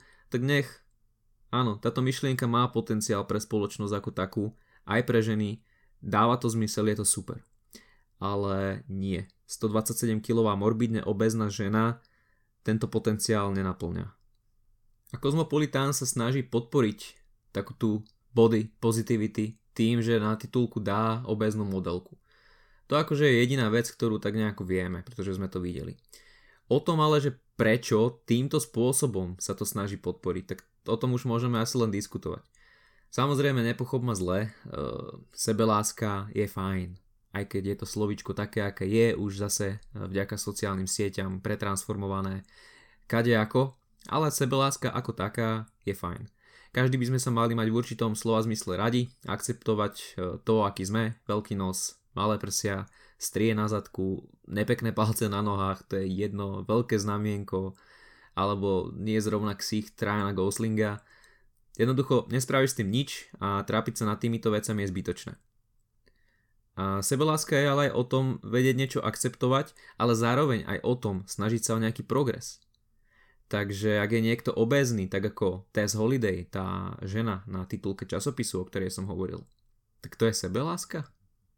tak nech áno, táto myšlienka má potenciál pre spoločnosť ako takú aj pre ženy, dáva to zmysel je to super, ale nie, 127 kg morbidne obezná žena tento potenciál nenaplňa a kozmopolitán sa snaží podporiť takú tú body positivity tým, že na titulku dá obeznú modelku. To akože je jediná vec, ktorú tak nejako vieme, pretože sme to videli. O tom ale, že prečo týmto spôsobom sa to snaží podporiť, tak o tom už môžeme asi len diskutovať. Samozrejme, nepochop ma zle, sebeláska je fajn, aj keď je to slovíčko také, aké je už zase vďaka sociálnym sieťam pretransformované Kade ako, ale sebeláska ako taká je fajn. Každý by sme sa mali mať v určitom slova zmysle radi, akceptovať to, aký sme, veľký nos, malé prsia, strie na zadku, nepekné palce na nohách, to je jedno veľké znamienko, alebo nie je zrovna ksich trána Goslinga. Jednoducho, nespravíš s tým nič a trápiť sa nad týmito vecami je zbytočné. A sebeláska je ale aj o tom vedieť niečo akceptovať, ale zároveň aj o tom snažiť sa o nejaký progres. Takže ak je niekto obezný, tak ako Tess Holiday, tá žena na titulke časopisu, o ktorej som hovoril, tak to je sebeláska?